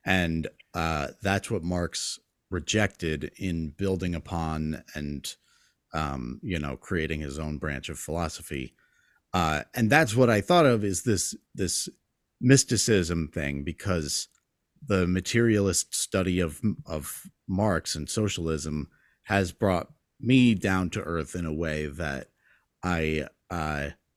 And uh that's what Marx rejected in building upon and um you know, creating his own branch of philosophy. Uh and that's what I thought of is this this mysticism thing, because the materialist study of of Marx and socialism has brought me down to earth in a way that i uh,